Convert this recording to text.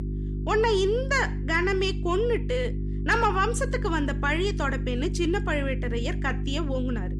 உன்ன இந்த கணமே கொன்னுட்டு நம்ம வம்சத்துக்கு வந்த பழிய தொடப்பேன்னு சின்ன பழுவேட்டரையர் கத்திய ஓங்குனாரு